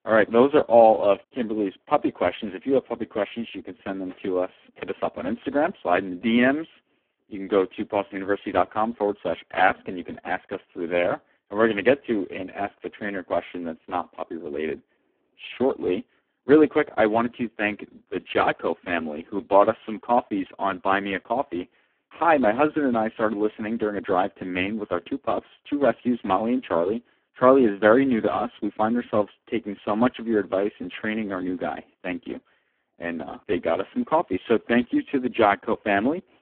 All right. Those are all of Kimberly's puppy questions. If you have puppy questions, you can send them to us. Hit us up on Instagram. Slide in the DMs. You can go to BostonUniversity.com forward slash ask and you can ask us through there. And we're going to get to an ask the trainer question that's not puppy related shortly. Really quick, I wanted to thank the Jocko family who bought us some coffees on Buy Me a Coffee. Hi, my husband and I started listening during a drive to Maine with our two pups, two rescues, Molly and Charlie. Charlie is very new to us. We find ourselves taking so much of your advice and training our new guy. Thank you. And uh, they got us some coffee. So thank you to the Jocko family.